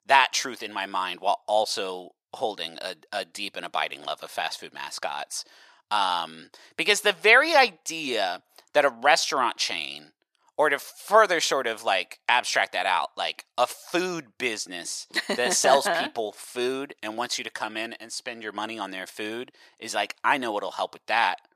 that truth in my mind while also holding a, a deep and abiding love of fast food mascots. Um, because the very idea that a restaurant chain, or to further sort of like abstract that out, like a food business that sells people food and wants you to come in and spend your money on their food is like, I know what'll help with that.